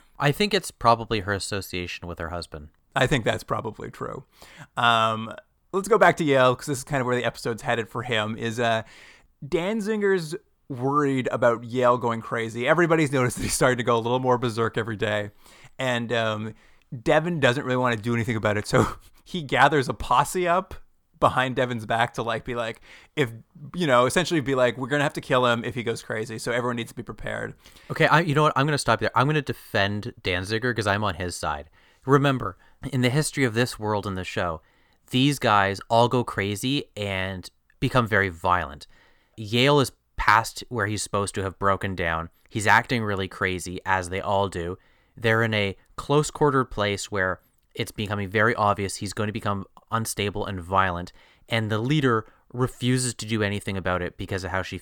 i think it's probably her association with her husband i think that's probably true um, let's go back to yale because this is kind of where the episode's headed for him is uh, dan zinger's worried about yale going crazy everybody's noticed that he's starting to go a little more berserk every day and um, devin doesn't really want to do anything about it so he gathers a posse up behind Devin's back to like be like if you know essentially be like we're going to have to kill him if he goes crazy so everyone needs to be prepared. Okay, I, you know what? I'm going to stop there. I'm going to defend Danziger because I'm on his side. Remember, in the history of this world in the show, these guys all go crazy and become very violent. Yale is past where he's supposed to have broken down. He's acting really crazy as they all do. They're in a close-quartered place where it's becoming very obvious he's going to become unstable and violent, and the leader refuses to do anything about it because of how she